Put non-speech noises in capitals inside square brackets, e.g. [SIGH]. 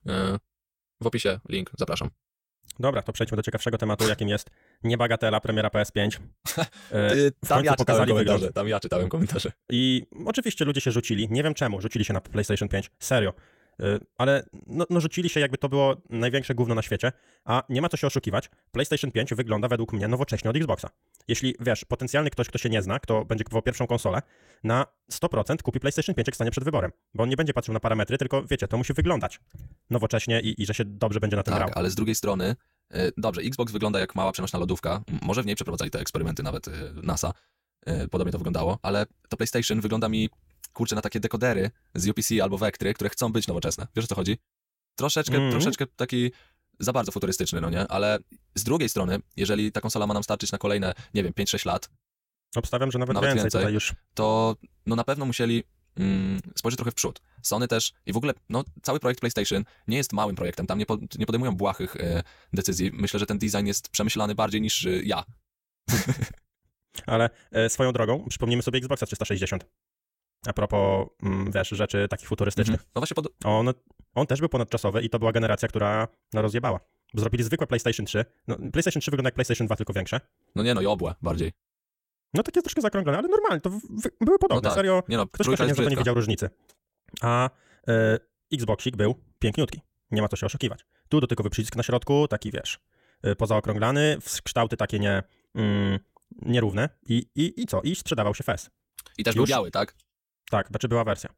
W opisie link, zapraszam. Dobra, to przejdźmy do ciekawszego tematu, jakim jest Niebagatela, premiera PS5. [NOISE] Ty, w końcu tam ja pokazali komentarze, wygląd. tam ja czytałem komentarze i oczywiście ludzie się rzucili nie wiem czemu rzucili się na PlayStation 5, serio ale no, no rzucili się jakby to było największe gówno na świecie a nie ma co się oszukiwać PlayStation 5 wygląda według mnie nowocześnie od Xboxa jeśli, wiesz, potencjalny ktoś, kto się nie zna, kto będzie kupował pierwszą konsolę, na 100% kupi PlayStation 5, w stanie przed wyborem. Bo on nie będzie patrzył na parametry, tylko, wiecie, to musi wyglądać nowocześnie i, i że się dobrze będzie na tym grał. Tak, grało. ale z drugiej strony, dobrze, Xbox wygląda jak mała, przenośna lodówka. Może w niej przeprowadzali te eksperymenty nawet NASA. Podobnie to wyglądało, ale to PlayStation wygląda mi kurczę na takie dekodery z UPC albo Vectry, które chcą być nowoczesne. Wiesz o co chodzi? Troszeczkę, mm. troszeczkę taki za bardzo futurystyczny, no nie, ale z drugiej strony, jeżeli ta konsola ma nam starczyć na kolejne, nie wiem, 5-6 lat, obstawiam, że nawet, nawet więcej, więcej tutaj już. to. No, na pewno musieli mm, spojrzeć trochę w przód. Sony też i w ogóle, no, cały projekt PlayStation nie jest małym projektem. Tam nie, po, nie podejmują błahych y, decyzji. Myślę, że ten design jest przemyślany bardziej niż y, ja, ale y, swoją drogą przypomnijmy sobie Xboxa 360. A propos. Wiesz, rzeczy takich futurystycznych. Mm-hmm. No właśnie pod... On, on też był ponadczasowy i to była generacja, która no, rozjebała. Zrobili zwykłe PlayStation 3. No, PlayStation 3 wygląda jak PlayStation 2, tylko większe. No nie no, i obłe bardziej. No, takie jest troszkę zakrąglone, ale normalnie. To w, w, były podobne no tak. serio. Nie no, Ktoś, trójka ktoś się jest nie za to nie widział różnicy. A. Yy, Xboxik był piękniutki, nie ma co się oszukiwać. Tu dotykowy przycisk na środku, taki wiesz yy, pozaokrąglany w kształty takie nie yy, nierówne I, i, i co? I sprzedawał się FS. I też był już, biały, tak? Tak, beczy znaczy była wersja.